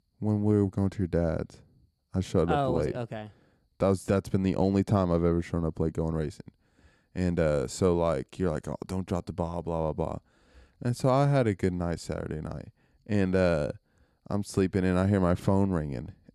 when we were going to your dad's, I showed oh, up late. Was, okay. That was, that's been the only time I've ever shown up like going racing, and uh, so like you're like oh don't drop the ball blah blah blah, and so I had a good night Saturday night, and uh, I'm sleeping and I hear my phone ringing